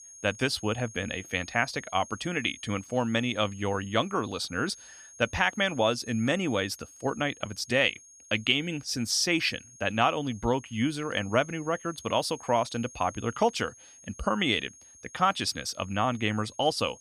that this would have been a fantastic opportunity to inform many of your younger listeners that Pac Man was, in many ways, the Fortnite of its day. A gaming sensation that not only broke user and revenue records, but also crossed into popular culture and permeated the consciousness of non gamers, also.